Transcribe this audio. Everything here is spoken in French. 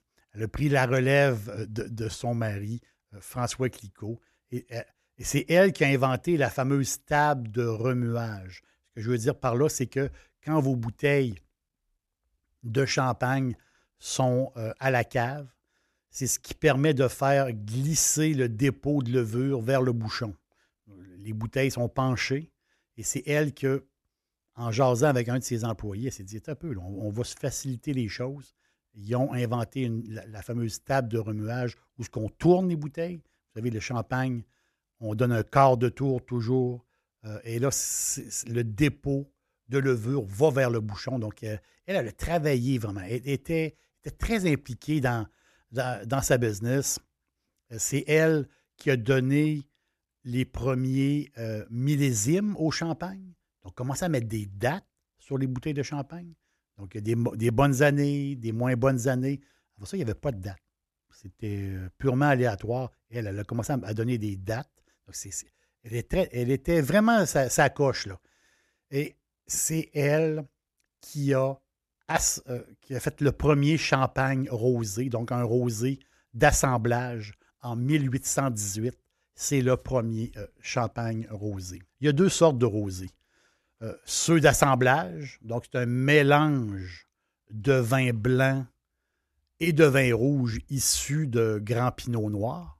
elle a pris la relève de, de son mari, françois Clicot et, et c'est elle qui a inventé la fameuse table de remuage. Je veux dire par là, c'est que quand vos bouteilles de champagne sont à la cave, c'est ce qui permet de faire glisser le dépôt de levure vers le bouchon. Les bouteilles sont penchées et c'est elle que, en jasant avec un de ses employés, elle s'est dit un peu, là, on va se faciliter les choses. Ils ont inventé une, la, la fameuse table de remuage où qu'on tourne les bouteilles. Vous savez, le champagne, on donne un quart de tour toujours. Et là, c'est le dépôt de levure va vers le bouchon. Donc, elle, elle a travaillé vraiment. Elle était, était très impliquée dans, dans, dans sa business. C'est elle qui a donné les premiers euh, millésimes au champagne. Donc, commence à mettre des dates sur les bouteilles de champagne. Donc, il y a des bonnes années, des moins bonnes années. Avant ça, il n'y avait pas de date. C'était purement aléatoire. Elle, elle a commencé à donner des dates. Donc, c'est… Elle était vraiment sa, sa coche là. Et c'est elle qui a, qui a fait le premier champagne rosé, donc un rosé d'assemblage en 1818. C'est le premier champagne rosé. Il y a deux sortes de rosés. Euh, ceux d'assemblage, donc c'est un mélange de vin blanc et de vin rouge issu de grands Pinot Noir.